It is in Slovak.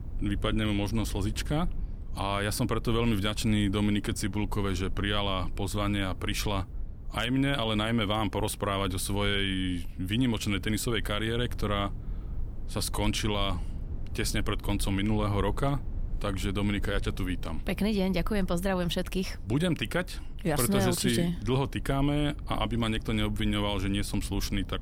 vypadne mu možno slozička. A ja som preto veľmi vďačný Dominike Cibulkové, že prijala pozvanie a prišla aj mne, ale najmä vám porozprávať o svojej vynimočnej tenisovej kariére, ktorá sa skončila tesne pred koncom minulého roka. Takže Dominika, ja ťa tu vítam. Pekný deň, ďakujem, pozdravujem všetkých. Budem tykať, Jasné, pretože čiže... si dlho tykáme a aby ma niekto neobviňoval, že nie som slušný,